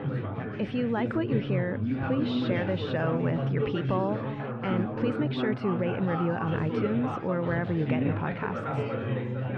If you like what you hear, please share this show with your people and please make sure to rate and review it on iTunes or wherever you get your podcasts.